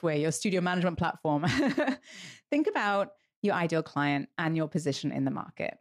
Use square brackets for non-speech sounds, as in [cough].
your studio management platform [laughs] think about your ideal client and your position in the market